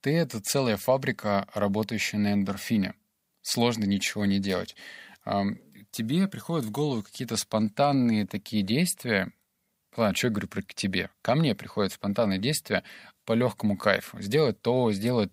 Ты — это целая фабрика, работающая на эндорфине. Сложно ничего не делать. Тебе приходят в голову какие-то спонтанные такие действия. Ладно, что я говорю про «к тебе». Ко мне приходят спонтанные действия, по легкому кайфу. Сделать то,